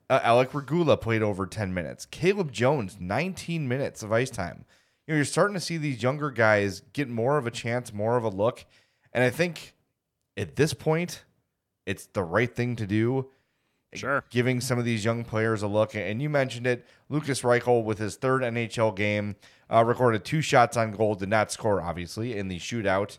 Uh, Alec Regula played over 10 minutes. Caleb Jones, 19 minutes of ice time. You know, you're starting to see these younger guys get more of a chance, more of a look. And I think. At this point, it's the right thing to do. Sure. Giving some of these young players a look. And you mentioned it. Lucas Reichel, with his third NHL game, uh, recorded two shots on goal, did not score, obviously, in the shootout.